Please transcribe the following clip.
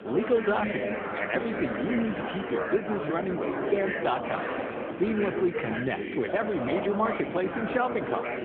legal documents, and everything you need to keep your business running with Stamps.com. Seamlessly connect with every major marketplace and shopping cart.